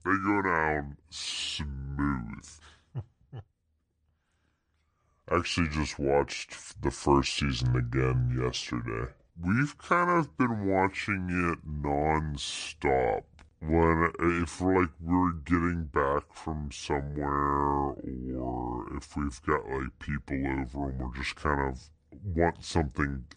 They go down smooth. I actually just watched the first season again yesterday. We've kind of been watching it nonstop when if we're like we're getting back from somewhere or if we've got like people over and we're just kind of want something